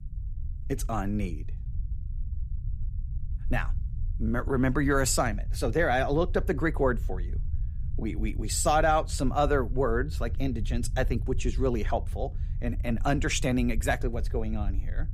it's on need now m- remember your assignment so there i looked up the greek word for you we, we, we sought out some other words like indigence i think which is really helpful and understanding exactly what's going on here